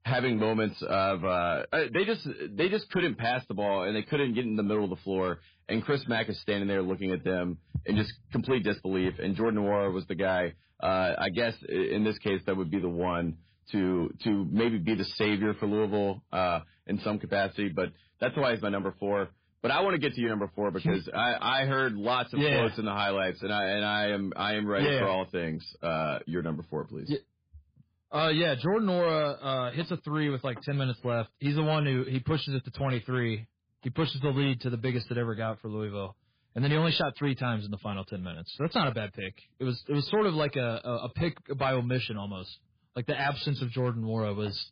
Having moments of uh, they just they just couldn't pass the ball and they couldn't get in the middle of the floor and Chris Mack is standing there looking at them in just complete disbelief and Jordan War was the guy uh, I guess in this case that would be the one to to maybe be the savior for Louisville uh, in some capacity but that's why he's my number four but I want to get to your number four because I I heard lots of yeah. quotes in the highlights and I and I am I am ready yeah. for all things Uh your number four please. Yeah. Uh yeah jordan Ora, uh hits a three with like 10 minutes left he's the one who he pushes it to 23 he pushes the lead to the biggest it ever got for louisville and then he only shot three times in the final 10 minutes so that's not a bad pick it was it was sort of like a, a, a pick by omission almost like the absence of jordan Wara was